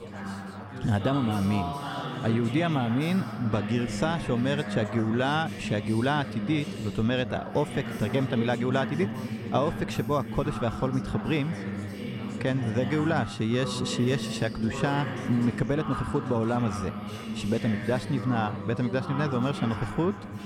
האדם המאמין, היהודי המאמין בגרסה שאומרת שהגאולה שהגאולה העתידית, זאת אומרת האופק, תרגם את המילה גאולה עתידית, האופק שבו הקודש והחול מתחברים, כן, זה גאולה, שיש, שיש שהקדושה מקבלת נוכחות בעולם הזה, שבית המקדש נבנה, בית המקדש נבנה זה אומר שהנוכחות